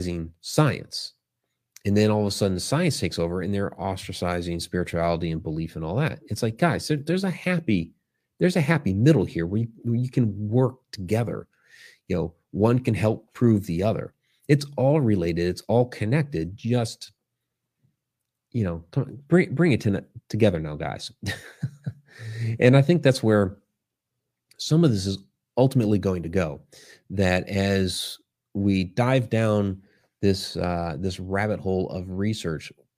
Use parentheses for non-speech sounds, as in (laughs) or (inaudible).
science and then all of a sudden the science takes over and they're ostracizing spirituality and belief and all that it's like guys there, there's a happy there's a happy middle here where you, where you can work together you know one can help prove the other it's all related it's all connected just you know t- bring, bring it t- together now guys (laughs) And I think that's where some of this is ultimately going to go. that as we dive down this uh, this rabbit hole of research,